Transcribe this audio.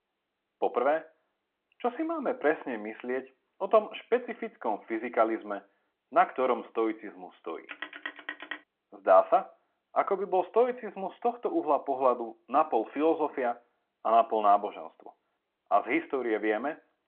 Poprvé, čo si máme presne myslieť o tom špecifickom fyzikalizme, na ktorom stoicizmu stojí? Zdá sa, ako by bol stoicizmus z tohto uhla pohľadu napol filozofia a napol náboženstvo. A z histórie vieme,